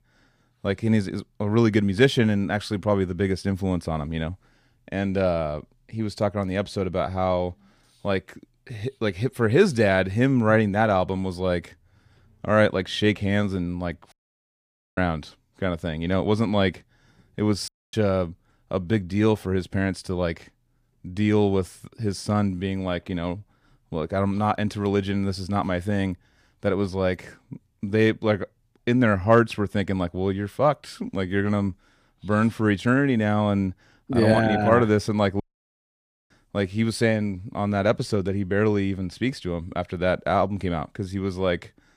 like and he's, he's a really good musician and actually probably the biggest influence on him, you know. And uh, he was talking on the episode about how like hi, like for his dad, him writing that album was like. All right, like shake hands and like fucking around kind of thing. You know, it wasn't like it was such a a big deal for his parents to like deal with his son being like, you know, look, I'm not into religion. This is not my thing. That it was like they, like in their hearts, were thinking, like, well, you're fucked. Like, you're going to burn for eternity now. And I yeah. don't want to be part of this. And like, like he was saying on that episode that he barely even speaks to him after that album came out because he was like,